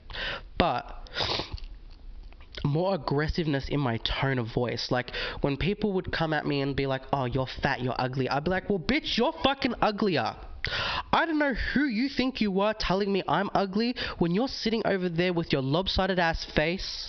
but more aggressiveness in my tone of voice like when people would come at me and be like oh you're fat you're ugly i'd be like well bitch you're fucking uglier i don't know who you think you are telling me i'm ugly when you're sitting over there with your lopsided ass face